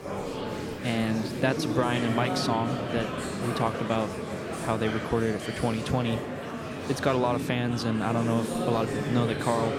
and that's a Brian and Mike song that we talked about. How they recorded it for 2020. It's got a lot of fans, and I don't know if a lot of people know that Carl